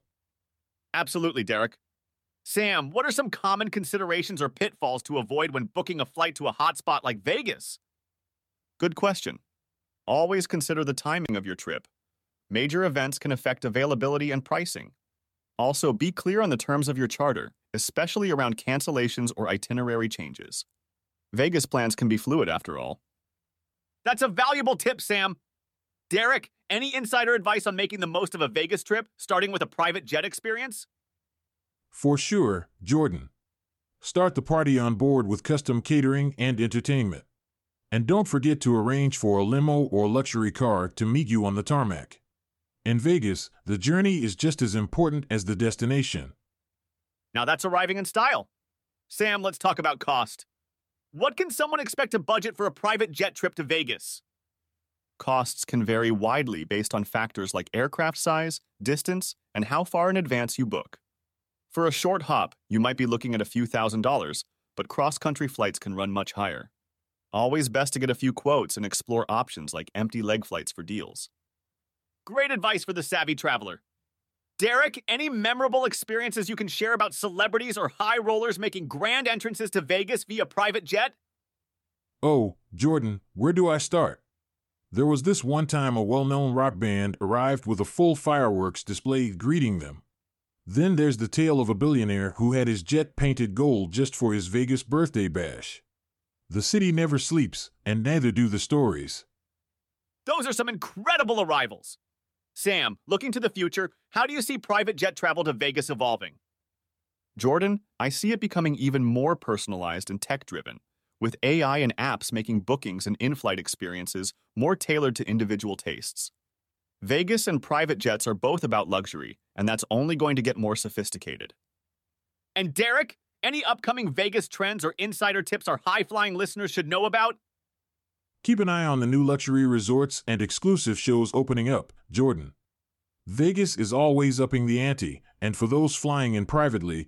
Absolutely, Derek. Sam, what are some common considerations or pitfalls to avoid when booking a flight to a hotspot like Vegas? Good question. Always consider the timing of your trip. Major events can affect availability and pricing. Also, be clear on the terms of your charter. Especially around cancellations or itinerary changes. Vegas plans can be fluid after all. That's a valuable tip, Sam! Derek, any insider advice on making the most of a Vegas trip, starting with a private jet experience? For sure, Jordan. Start the party on board with custom catering and entertainment. And don't forget to arrange for a limo or luxury car to meet you on the tarmac. In Vegas, the journey is just as important as the destination. Now that's arriving in style. Sam, let's talk about cost. What can someone expect to budget for a private jet trip to Vegas? Costs can vary widely based on factors like aircraft size, distance, and how far in advance you book. For a short hop, you might be looking at a few thousand dollars, but cross country flights can run much higher. Always best to get a few quotes and explore options like empty leg flights for deals. Great advice for the savvy traveler. Derek, any memorable experiences you can share about celebrities or high rollers making grand entrances to Vegas via private jet? Oh, Jordan, where do I start? There was this one time a well known rock band arrived with a full fireworks display greeting them. Then there's the tale of a billionaire who had his jet painted gold just for his Vegas birthday bash. The city never sleeps, and neither do the stories. Those are some incredible arrivals! Sam, looking to the future, how do you see private jet travel to Vegas evolving? Jordan, I see it becoming even more personalized and tech driven, with AI and apps making bookings and in flight experiences more tailored to individual tastes. Vegas and private jets are both about luxury, and that's only going to get more sophisticated. And Derek, any upcoming Vegas trends or insider tips our high flying listeners should know about? keep an eye on the new luxury resorts and exclusive shows opening up. Jordan, Vegas is always upping the ante, and for those flying in privately,